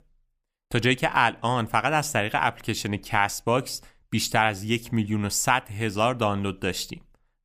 تا جایی که الان فقط از طریق اپلیکیشن کسب باکس بیشتر از یک میلیون و صد هزار دانلود داشتیم